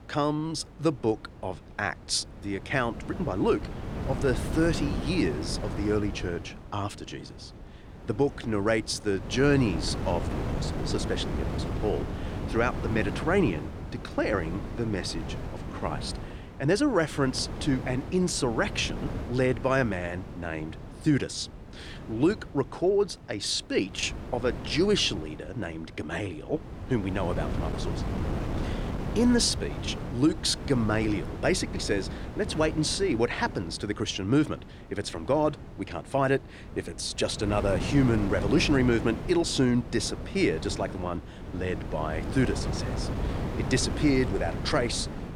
comes the Book of Acts, the account written by Luke of the 30 years of the early church after Jesus. The book narrates the journeys of the apostles, especially the apostle Paul, throughout the Mediterranean, declaring the message of Christ. And there's a reference to an insurrection led by a man named Thutis. Luke records a speech of a Jewish leader named Gamaliel. Whom we know about from other sources, by the way. In the speech, Luke's Gamaliel basically says, Let's wait and see what happens to the Christian movement. If it's from God, we can't fight it. If it's just another human revolutionary movement, it'll soon disappear, just like the one led by Thutis, he says. It disappeared without a trace.